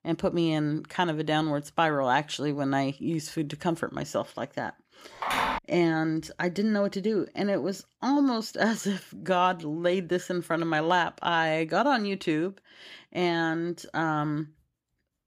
And put me in kind of a downward spiral. Actually, when I use food to comfort myself like that, and I didn't know what to do, and it was almost as if God laid this in front of my lap. I got on YouTube, and um,